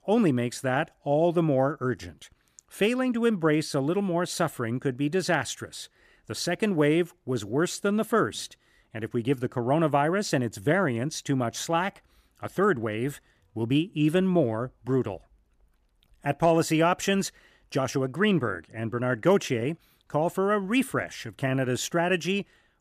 only makes that all the more urgent." Failing to embrace a little more suffering could be disastrous. The second wave was worse than the first, and if we give the coronavirus and its variants too much slack, a third wave will be even more brutal. At Policy Options, Joshua Greenberg and Bernard Gauthier call for a refresh of Canada's strategy